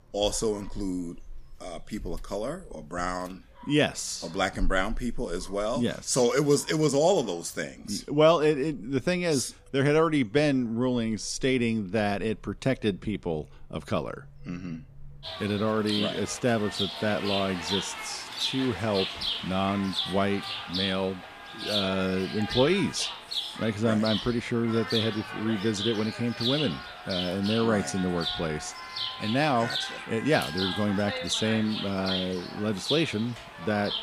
also include uh, people of color or brown? Yes. Of black and brown people as well. Yes. So it was, it was all of those things. Well, it, it, the thing is, there had already been rulings stating that it protected people of color. Mm-hmm. It had already right. established that that law exists to help non white male uh, employees, right? Because right. I'm, I'm pretty sure that they had to revisit it when it came to women uh, and their rights right. in the workplace. And now, gotcha. it, yeah, they're going back to the same uh, legislation that